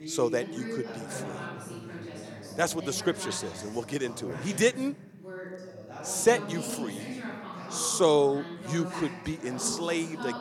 so that you could be free. That's what the scripture says, and we'll get into it. He didn't set you free so you could be enslaved